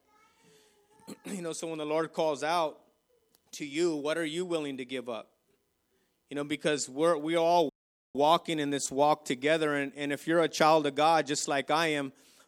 you know, so when the Lord calls out to you, what are you willing to give up? You know, because we're, we're all walking in this walk together. And, and if you're a child of God, just like I am,